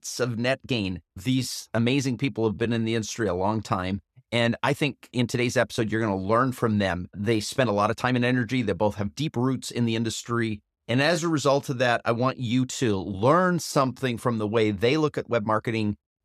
of NetGain. These amazing people have been in the industry a long time. And I think in today's episode, you're going to learn from them. They spend a lot of time and energy, they both have deep roots in the industry. And as a result of that, I want you to learn something from the way they look at web marketing.